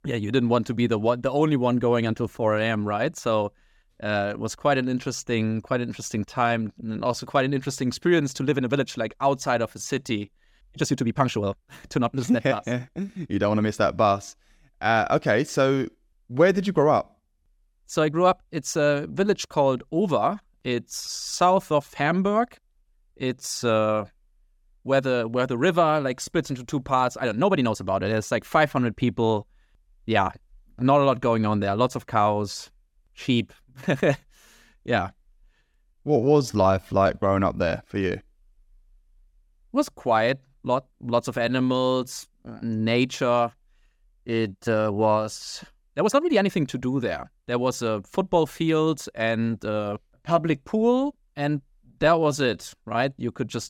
yeah, you didn't want to be the one, the only one going until four a.m., right? So uh, it was quite an interesting, quite an interesting time, and also quite an interesting experience to live in a village like outside of a city. You just you to be punctual to not miss that bus. You don't want to miss that bus. Uh, okay, so where did you grow up? So I grew up. It's a village called Ova. It's south of Hamburg. It's uh, where the where the river like splits into two parts. I don't. Nobody knows about it. There's like 500 people. Yeah, not a lot going on there. Lots of cows, sheep. yeah. What was life like growing up there for you? It Was quiet. Lot lots of animals, nature. It uh, was. There was not really anything to do there. There was a football field and. Uh, public pool and that was it right you could